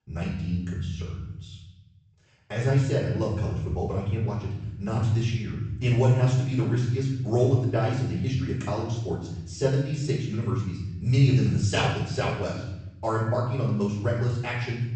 19 concerns. As I said, I love college football, but I can't watch it. Not this year. In what has to be the riskiest roll of the dice in the history of college sports, 76 universities, many of them in the South and Southwest. Are embarking on the most reckless action